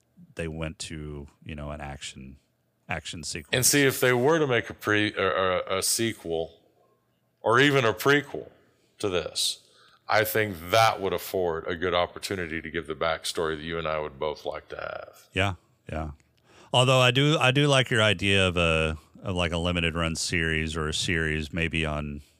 they went to you know an action action sequel. and see if they were to make a pre a, a sequel or even a prequel to this I think that would afford a good opportunity to give the backstory that you and I would both like to have. Yeah, yeah. Although I do, I do like your idea of a of like a limited run series or a series maybe on